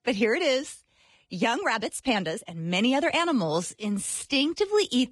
but here it is young rabbits pandas and many other animals instinctively eat